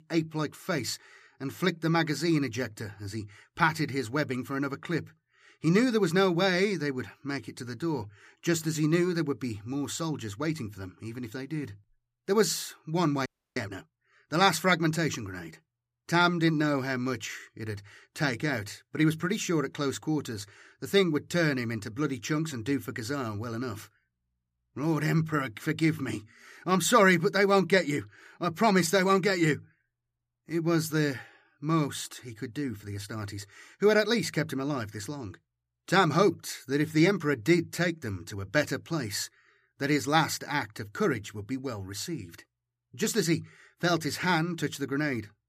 ape-like face and flicked the magazine ejector as he patted his webbing for another clip. He knew there was no way they would make it to the door, just as he knew there would be more soldiers waiting for them, even if they did. There was one way out now. The last fragmentation grenade. Tam didn't know how much it'd take out, but he was pretty sure at close quarters the thing would turn him into bloody chunks and do for Ghazal well enough. Lord Emperor, forgive me. I'm sorry, but they won't get you. I promise they won't get you. It was the most he could do for the Astartes, who had at least kept him alive this long. Tam hoped that if the Emperor did take them to a better place, that his last act of courage would be well received. Just as he felt his hand touch the grenade,